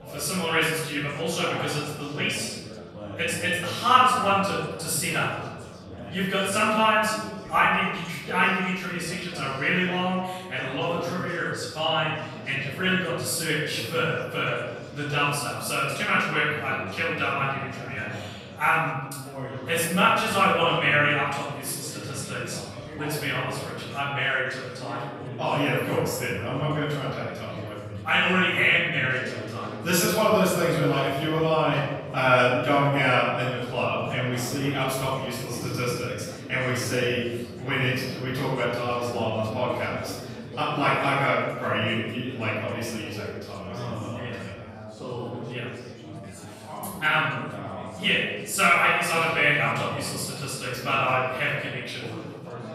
for similar reasons to you but also because it's the least it's it's the hardest one to to set up you've got sometimes IMDb, IMDB trivia sections are really long, and a lot of the trivia is fine. And you've really got to search for for the dumb stuff, so it's too much work. I'd kill dumb IMDB trivia. Um, as much as I want to marry up top useless statistics. Let's be honest, Richard. I'm married to the title. Oh yeah, of course. Yeah, I'm not going to try and take the titles away from you. I already am married to the title. This is one of those things where, like, if you and I are going out in a club and we see up top useless statistics, and we see we need to, we talk about titles a lot on this podcast, like I go, bro, you you like obviously you take the titles. I'll I'll yeah. take. Yeah. Um. Yeah. So I guess I would bang up top useless statistics, but I would have a connection with.